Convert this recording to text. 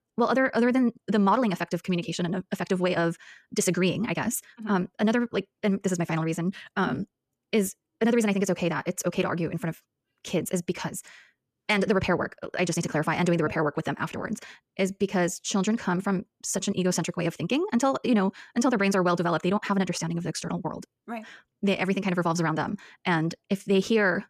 well, other other than the modeling effective communication and effective way of disagreeing, I guess mm-hmm. um, another like. And this is my final reason. Um, is another reason I think it's okay that it's okay to argue in front of kids is because, and the repair work, I just need to clarify, and doing the repair work with them afterwards is because children come from such an egocentric way of thinking until, you know, until their brains are well developed, they don't have an understanding of the external world. Right. They, everything kind of revolves around them. And, if they hear